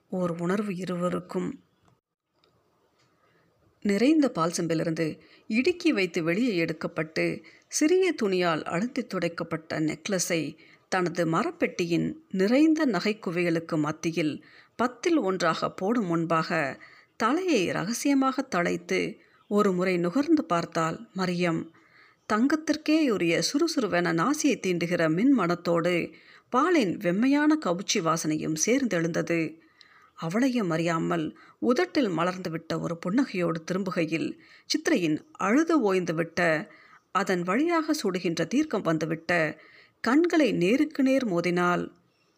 ஓர் உணர்வு இருவருக்கும் நிறைந்த பால் செம்பிலிருந்து இடுக்கி வைத்து வெளியே எடுக்கப்பட்டு சிறிய துணியால் அழுத்தி துடைக்கப்பட்ட நெக்லஸை தனது மரப்பெட்டியின் நிறைந்த நகைக்குவைகளுக்கு மத்தியில் பத்தில் ஒன்றாக போடும் முன்பாக தலையை ரகசியமாக தழைத்து ஒரு முறை நுகர்ந்து பார்த்தால் மரியம் தங்கத்திற்கே உரிய சுறுசுறுவென நாசியை தீண்டுகிற மின்மனத்தோடு பாலின் வெம்மையான கவுச்சி வாசனையும் சேர்ந்தெழுந்தது அவளையும் அறியாமல் உதட்டில் மலர்ந்துவிட்ட ஒரு புன்னகையோடு திரும்புகையில் சித்திரையின் அழுது ஓய்ந்துவிட்ட அதன் வழியாக சூடுகின்ற தீர்க்கம் வந்துவிட்ட கண்களை நேருக்கு நேர்